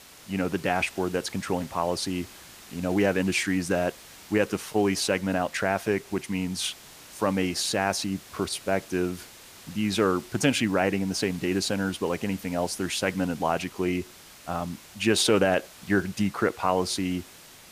you know the dashboard that's controlling policy. You know we have industries that we have to fully segment out traffic, which means from a sassy perspective, these are potentially writing in the same data centers, but like anything else, they're segmented logically, um, just so that your decrypt policy